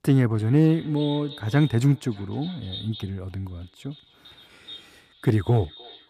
버전이 뭐, 가장 대중적으로 인기를 얻은 것 같죠. 그리고,